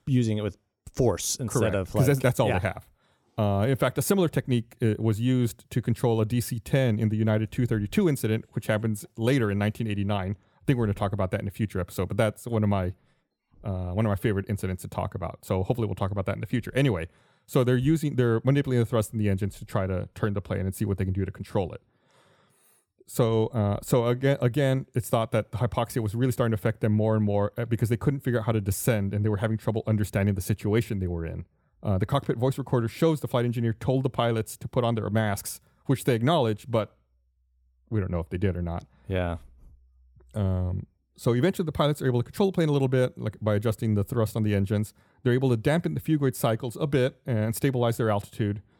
using it with force instead Correct. of like that's, that's all yeah. they have. Uh, in fact, a similar technique uh, was used to control a DC-10 in the United 232 incident, which happens later in 1989. I think we're going to talk about that in a future episode, but that's one of my uh, one of my favorite incidents to talk about. So hopefully, we'll talk about that in the future. Anyway, so they're using they're manipulating the thrust in the engines to try to turn the plane and see what they can do to control it. So, uh, so again, again, it's thought that the hypoxia was really starting to affect them more and more because they couldn't figure out how to descend and they were having trouble understanding the situation they were in. Uh, the cockpit voice recorder shows the flight engineer told the pilots to put on their masks, which they acknowledged, but we don't know if they did or not. Yeah. Um, so, eventually, the pilots are able to control the plane a little bit like by adjusting the thrust on the engines. They're able to dampen the fugue cycles a bit and stabilize their altitude.